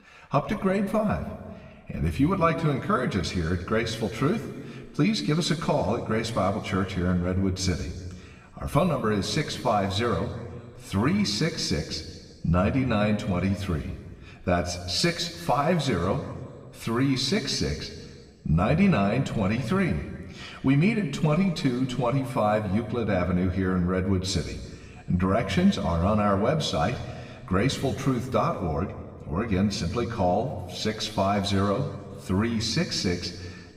up to grade 5. And if you would like to encourage us here at Graceful Truth, please give us a call at Grace Bible Church here in Redwood City. Our phone number is 650-366-9923. That's 650- 366 9923 we meet at 2225 euclid avenue here in redwood city and directions are on our website gracefultruth.org or again simply call 650